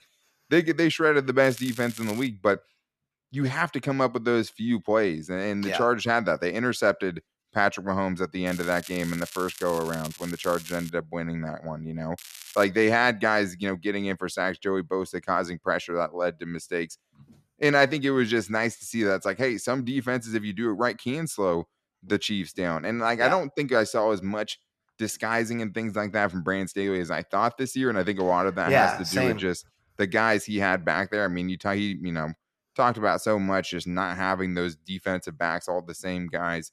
they could, they shredded the best defense in the week, but. You have to come up with those few plays, and the yeah. charge had that. They intercepted Patrick Mahomes at the end of that game in the first go-around when the charge ended up winning that one. You know, like they had guys, you know, getting in for sacks, Joey Bosa causing pressure that led to mistakes. And I think it was just nice to see that's like, hey, some defenses, if you do it right, can slow the Chiefs down. And like, yeah. I don't think I saw as much disguising and things like that from brandon Staley as I thought this year. And I think a lot of that yeah, has to same. do with just the guys he had back there. I mean, you tell he, you know. Talked about so much, just not having those defensive backs, all the same guys